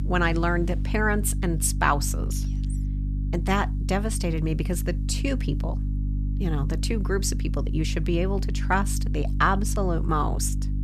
when I learned that parents and spouses, yes. and that devastated me because the two people, you know, the two groups of people that you should be able to trust, the absolute most.